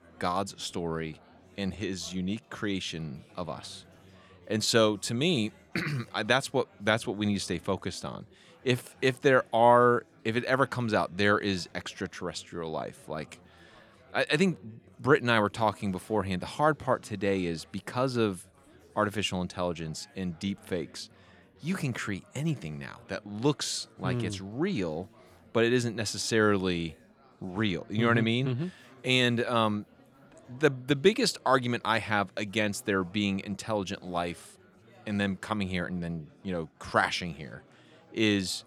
God's story and His unique creation of us. And so, to me, that's what that's what we need to stay focused on. If if there are, if it ever comes out, there is extraterrestrial life. Like I, I think Britt and I were talking beforehand. The hard part today is because of artificial intelligence and deep fakes. You can create anything now that looks like mm. it's real, but it isn't necessarily real. You mm-hmm. know what I mean. Mm-hmm. And um, the the biggest argument I have against there being intelligent life and them coming here and then you know crashing here is